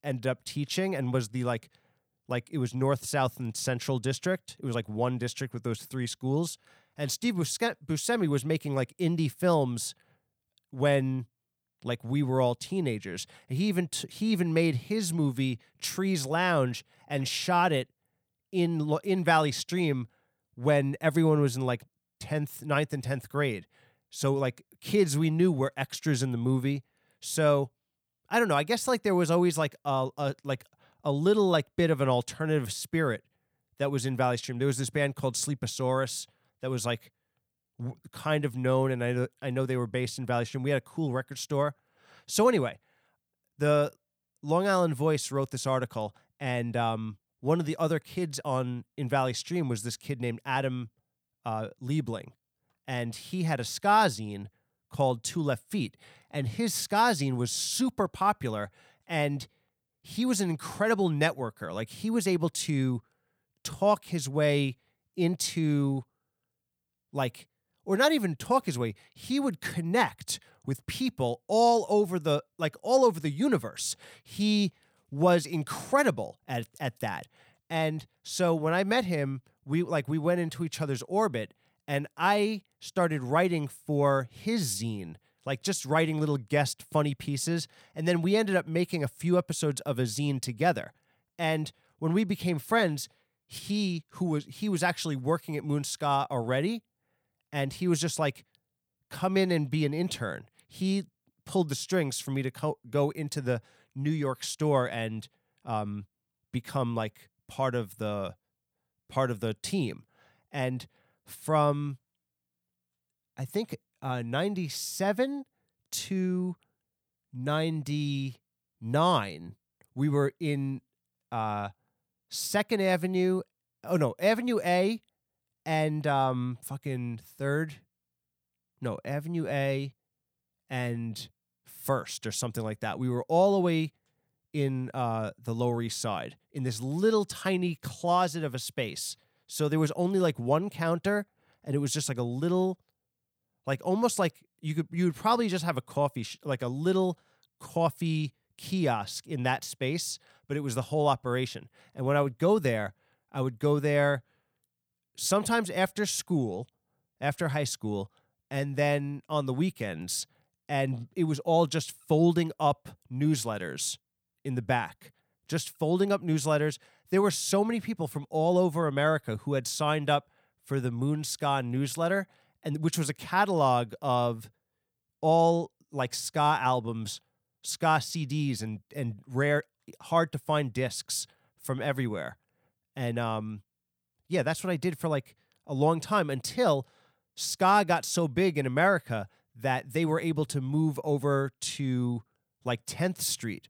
end up teaching, and was the like. Like it was North, South, and Central District. It was like one district with those three schools. And Steve Buscemi was making like indie films when, like, we were all teenagers. He even he even made his movie Trees Lounge and shot it in in Valley Stream when everyone was in like tenth, ninth, and tenth grade. So like kids we knew were extras in the movie. So I don't know. I guess like there was always like a, a like. A little like bit of an alternative spirit that was in Valley Stream. There was this band called Sleeposaurus that was like kind of known, and I I know they were based in Valley Stream. We had a cool record store. So anyway, the Long Island Voice wrote this article, and um, one of the other kids on in Valley Stream was this kid named Adam uh, Liebling, and he had a ska zine called Two Left Feet, and his ska zine was super popular, and he was an incredible networker like he was able to talk his way into like or not even talk his way he would connect with people all over the like all over the universe he was incredible at, at that and so when i met him we like we went into each other's orbit and i started writing for his zine like just writing little guest funny pieces, and then we ended up making a few episodes of a zine together. And when we became friends, he who was he was actually working at Moonska already, and he was just like, "Come in and be an intern." He pulled the strings for me to co- go into the New York store and um, become like part of the part of the team. And from I think. Uh ninety seven to ninety nine. We were in uh second avenue. Oh no, Avenue A and um fucking third no avenue A and first or something like that. We were all the way in uh the lower east side in this little tiny closet of a space. So there was only like one counter and it was just like a little like almost like you could, you'd probably just have a coffee, sh- like a little coffee kiosk in that space, but it was the whole operation. And when I would go there, I would go there sometimes after school, after high school, and then on the weekends. And it was all just folding up newsletters in the back, just folding up newsletters. There were so many people from all over America who had signed up for the Moonskan newsletter. And, which was a catalog of all like ska albums ska cds and and rare hard to find discs from everywhere and um yeah that's what i did for like a long time until ska got so big in america that they were able to move over to like 10th street